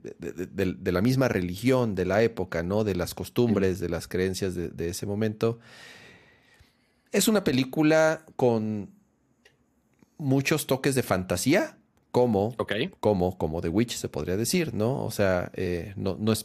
de, de, de la misma religión, de la época, no de las costumbres, uh-huh. de las creencias de, de ese momento. Es una película con muchos toques de fantasía, como, okay. como como The Witch se podría decir, ¿no? O sea, eh, no, no